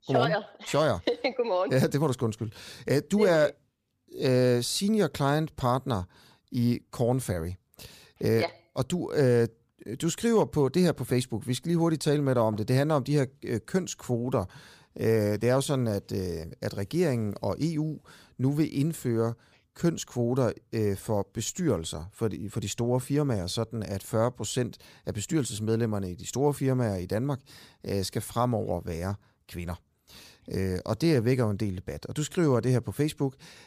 Godmorgen. Sjøler. godmorgen. Sjøler. Ja, det må du sgu undskylde. Æ, du okay. er æ, senior client partner i Corn Ferry. Ja. Og du, æ, du skriver på det her på Facebook. Vi skal lige hurtigt tale med dig om det. Det handler om de her kønskvoter. Æ, det er jo sådan, at, at regeringen og EU nu vil indføre kønskvoter for bestyrelser for de store firmaer, sådan at 40% af bestyrelsesmedlemmerne i de store firmaer i Danmark skal fremover være kvinder. Og det vækker jo en del debat. Og du skriver det her på Facebook.